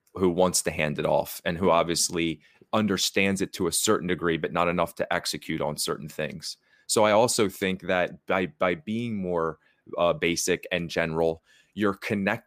who wants to hand it off and who obviously understands it to a certain degree, but not enough to execute on certain things. So I also think that by by being more uh, basic and general. You're